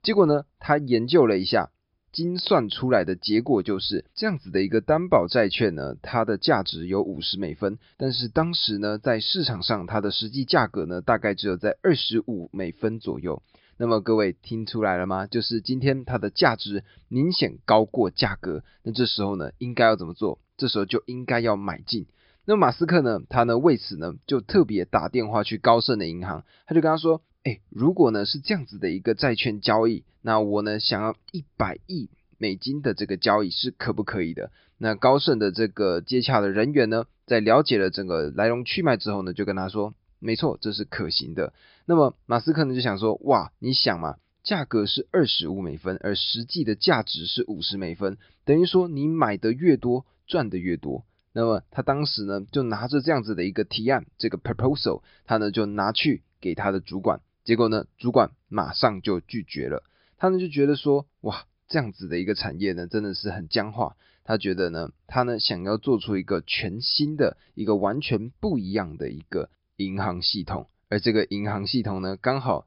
？结果呢，他研究了一下，精算出来的结果就是这样子的一个担保债券呢，它的价值有五十美分，但是当时呢，在市场上它的实际价格呢，大概只有在二十五美分左右。那么各位听出来了吗？就是今天它的价值明显高过价格，那这时候呢，应该要怎么做？这时候就应该要买进。那么马斯克呢，他呢为此呢就特别打电话去高盛的银行，他就跟他说：“哎，如果呢是这样子的一个债券交易，那我呢想要一百亿美金的这个交易是可不可以的？”那高盛的这个接洽的人员呢，在了解了整个来龙去脉之后呢，就跟他说：“没错，这是可行的。”那么马斯克呢就想说，哇，你想嘛，价格是二十五美分，而实际的价值是五十美分，等于说你买的越多赚的越多。那么他当时呢就拿着这样子的一个提案，这个 proposal，他呢就拿去给他的主管，结果呢主管马上就拒绝了。他呢就觉得说，哇，这样子的一个产业呢真的是很僵化。他觉得呢，他呢想要做出一个全新的、一个完全不一样的一个银行系统。而这个银行系统呢，刚好